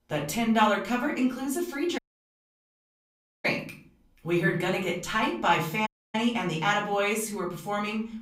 The $10 cover includes a free drink. We heard Gonna Get Tight by Fanny and the Attaboys, who are performing